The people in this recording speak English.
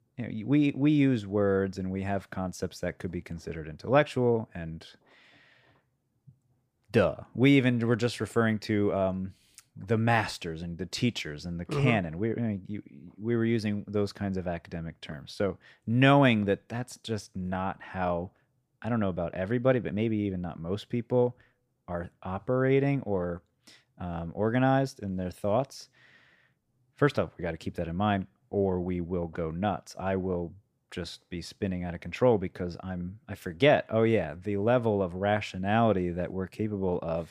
know, we we use words and we have concepts that could be considered intellectual and duh we even we're just referring to um. The masters and the teachers and the canon—we I mean, we were using those kinds of academic terms. So knowing that that's just not how—I don't know about everybody, but maybe even not most people—are operating or um, organized in their thoughts. First off, we got to keep that in mind, or we will go nuts. I will just be spinning out of control because I'm—I forget. Oh yeah, the level of rationality that we're capable of